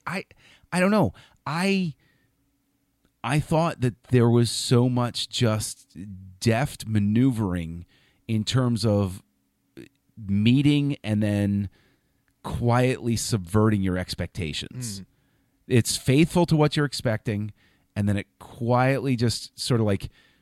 I I don't know. I I thought that there was so much just deft maneuvering in terms of meeting and then quietly subverting your expectations. Mm. It's faithful to what you're expecting, and then it quietly just sort of like